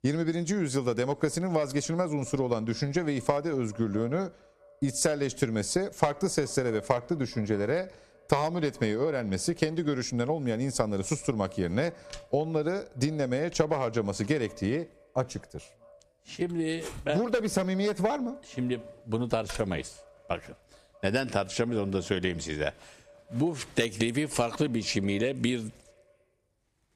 21. yüzyılda demokrasinin vazgeçilmez unsuru olan düşünce ve ifade özgürlüğünü içselleştirmesi, farklı seslere ve farklı düşüncelere tahammül etmeyi öğrenmesi, kendi görüşünden olmayan insanları susturmak yerine onları dinlemeye çaba harcaması gerektiği açıktır. Şimdi ben Burada bir samimiyet var mı? Şimdi bunu tartışamayız. Bakın. Neden tartışamayız onu da söyleyeyim size. Bu teklifi farklı biçimiyle bir